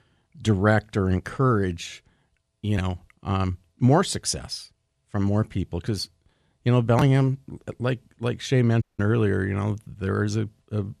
direct or encourage you know um more success from more people because you know bellingham like like shay mentioned earlier you know there is a a,